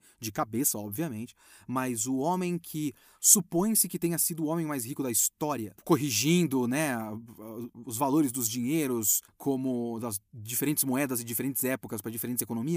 de cabeça obviamente mas o homem que supõe-se que tenha sido o homem mais rico da história corrigindo né os valores dos dinheiros como das diferentes moedas e diferentes épocas para diferentes